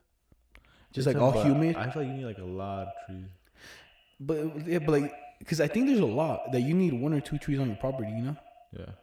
Except like all humid? I feel like you need like a lot of trees, but yeah, but like because I think there's a lot that you need one or two trees on your property, you know, yeah.